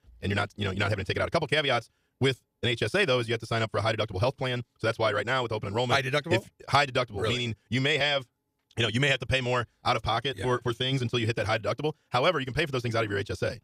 and you're not you know you're not having to take it out a couple caveats with an hsa though is you have to sign up for a high deductible health plan so that's why right now with open enrollment high deductible if, high deductible really? meaning you may have you know you may have to pay more out of pocket yeah. for, for things until you hit that high deductible. However, you can pay for those things out of your HSA.